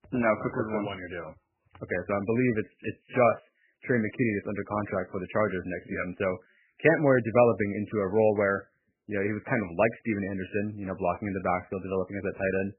No, no Cook was a one. one year deal. Okay, so I believe it's it's just trey mckitty that's under contract for the chargers next season yep. so camp moore developing into a role where you know he was kind of like steven anderson you know blocking in the backfield developing as that tight end